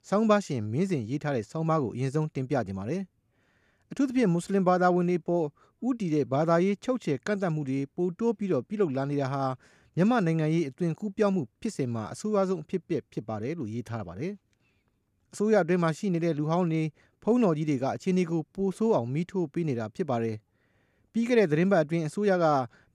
ဆောင်းပါးရှင်မင်းစင်ရေးထားတဲ့ဆောင်းပါးကိုအရင်ဆုံးတင်ပြကြပါတယ်အထူးသဖြင့်မွတ်စလင်ဘာသာဝင်နေဖို့ဥတည်တဲ့ဘာသာရေးချက်ကျဲကန့်တတ်မှုတွေပိုတိုးပြီးတော့ပြုလုပ်လာနေတာဟာမြန်မာနိုင်ငံရေးအတွင်းကူးပြောင်းမှုဖြစ်စဉ်မှာအဆိုးရွားဆုံးအဖြစ်ပြက်ဖြစ်ပါတယ်လို့ရေးထားပါတယ်အဆိုရအတွင်းမှာရှိနေတဲ့လူဟောင်းတွေဖုန်းတော်ကြီးတွေကအချိန်လေးကိုပိုဆိုးအောင်မိထိုးပေးနေတာဖြစ်ပါတယ်ပြီးခဲ့တဲ့သတင်းပတ်အတွင်းအဆိုရက